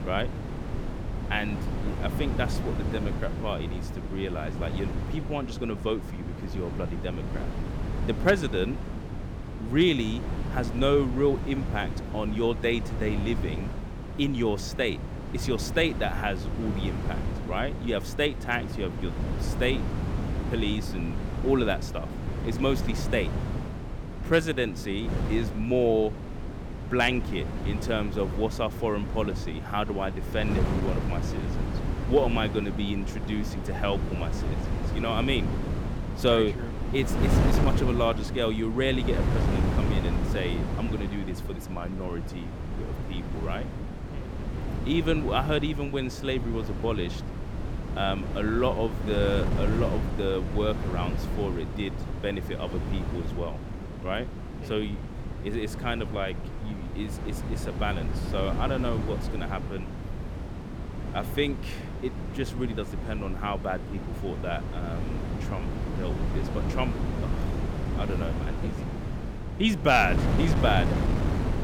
right? And I think that's what the Democrat Party needs to realize. Like, you, people aren't just going to vote for you because you're a bloody Democrat. The president really has no real impact on your day-to-day living in your state. It's your state that has all the impact, right? You have state tax, you have your state police, and all of that stuff. It's mostly state. Presidency is more blanket in terms of what's our foreign policy. How do I defend every one of my citizens? What am I going to be introducing to help all my citizens? You know what I mean. So it's it's it's much of a larger scale. You rarely get a president come in and say, "I'm going to do this for this minority bit of people." Right? Mm-mm-mm. Even I heard even when slavery was abolished. Um, a lot of the a lot of the workarounds for it did benefit other people as well, right? Yeah. So you, it's, it's kind of like you, it's it's it's a balance. So I don't know what's gonna happen. I think it just really does depend on how bad people thought that um, Trump dealt with this. But Trump, ugh, I don't know, man. He's he's bad. He's bad.